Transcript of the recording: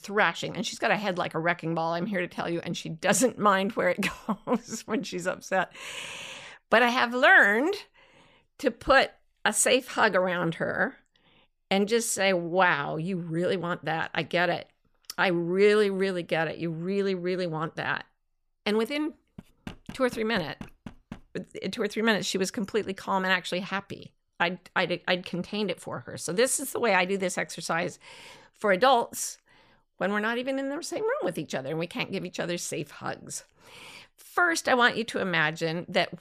thrashing, and she's got a head like a wrecking ball, I'm here to tell you, and she doesn't mind where it goes when she's upset. But I have learned to put a safe hug around her and just say, Wow, you really want that. I get it. I really, really get it. You really, really want that. And within Two or three minutes, two or three minutes she was completely calm and actually happy. I'd, I'd, I'd contained it for her. So this is the way I do this exercise for adults when we're not even in the same room with each other and we can't give each other safe hugs. First, I want you to imagine that